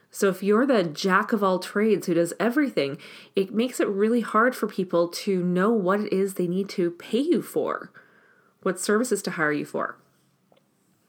So, if you're the jack of all trades who does everything, it makes it really hard for people to know what it is they need to pay you for, what services to hire you for.